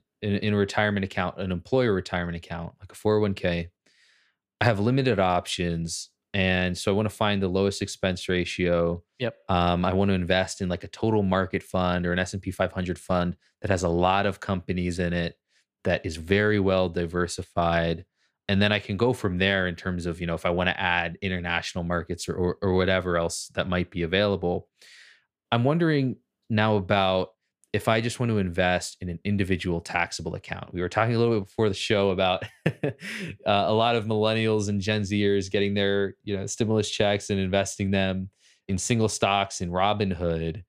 in, in a retirement account an employer retirement account like a 401k i have limited options and so I want to find the lowest expense ratio. Yep. Um, I want to invest in like a total market fund or an S and P five hundred fund that has a lot of companies in it that is very well diversified, and then I can go from there in terms of you know if I want to add international markets or or, or whatever else that might be available. I'm wondering now about. If I just want to invest in an individual taxable account, we were talking a little bit before the show about a lot of millennials and Gen Zers getting their you know, stimulus checks and investing them in single stocks in Robinhood.